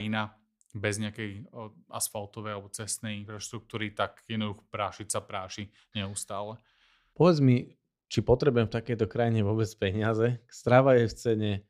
bez nejakej asfaltovej alebo cestnej infraštruktúry, tak jednoducho prášica, práši neustále. Povedz mi, či potrebujem v takejto krajine vôbec peniaze? Stráva je v cene